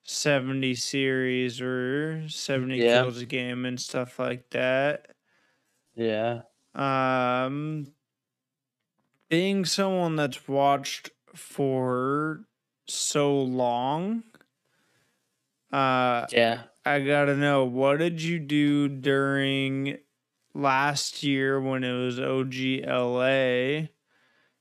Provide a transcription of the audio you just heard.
70 series or 70 yep. kills a game and stuff like that. Yeah. Um being someone that's watched for so long uh yeah. I got to know what did you do during last year when it was OG LA?